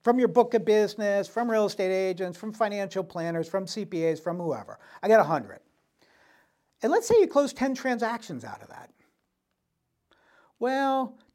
From your book of business, from real estate agents, from financial planners, from CPAs, from whoever. I got hundred. And let's say you close 10 transactions out of that. Well,